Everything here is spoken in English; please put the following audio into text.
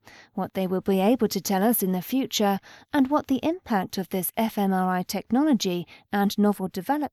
what they will be able to tell us in the future and what the impact of this fmri technology and novel